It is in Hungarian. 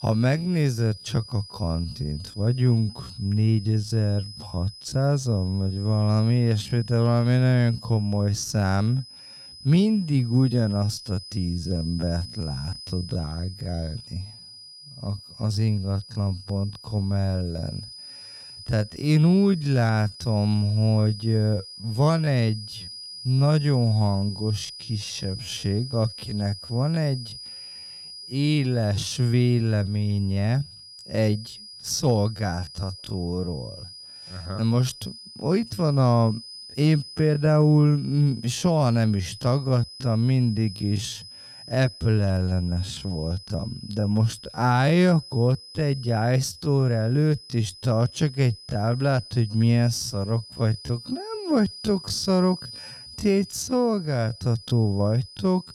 ha megnézed, csak a kantint vagyunk, 4600 vagy valami de valami nagyon komoly szám, mindig ugyanazt a tíz embert látod ágálni az ingatlan.com ellen. Tehát én úgy látom, hogy van egy nagyon hangos kisebbség, akinek van egy éles véleménye egy szolgáltatóról. Na most itt van a, én például soha nem is tagadtam, mindig is Apple ellenes voltam. De most álljak ott egy iStore előtt is, csak egy táblát, hogy milyen szarok vagytok. Nem vagytok szarok, te egy szolgáltató vagytok,